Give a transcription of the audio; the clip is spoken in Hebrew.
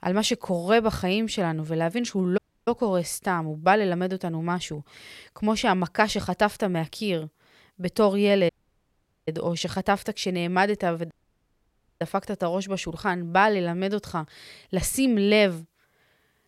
על מה שקורה בחיים שלנו, ולהבין שהוא לא קורה סתם, הוא בא ללמד אותנו משהו. כמו שהמכה שחטפת מהקיר בתור ילד, או שחטפת כשנעמדת ודפקת את הראש בשולחן, באה ללמד אותך לשים לב